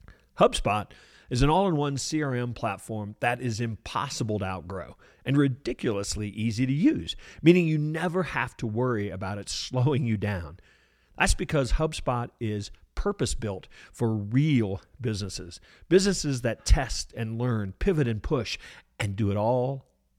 HubSpot is an all in one CRM platform that is impossible to outgrow and ridiculously easy to use, meaning you never have to worry about it slowing you down. That's because HubSpot is purpose built for real businesses businesses that test and learn, pivot and push, and do it all